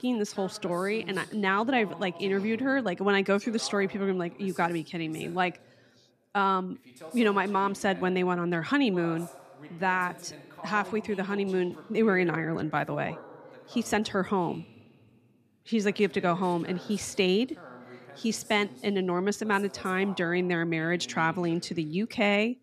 this whole story and I, now that i've like interviewed her like when i go through the story people are gonna be like you got to be kidding me like um you know my mom said when they went on their honeymoon that halfway through the honeymoon they were in ireland by the way he sent her home She's like you have to go home and he stayed he spent an enormous amount of time during their marriage traveling to the uk